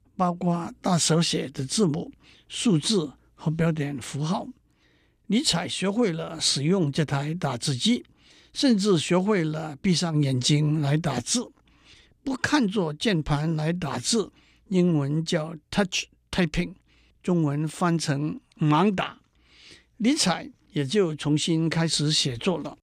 包括大手写的字母、数字和标点符号。尼采学会了使用这台打字机，甚至学会了闭上眼睛来打字，不看作键盘来打字。英文叫 Touch Typing，中文翻成。忙打，李彩也就重新开始写作了